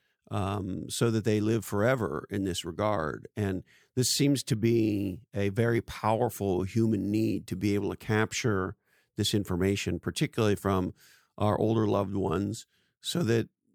um, so that they live forever in this regard. And this seems to be a very powerful human need to be able to capture this information, particularly from our older loved ones, so that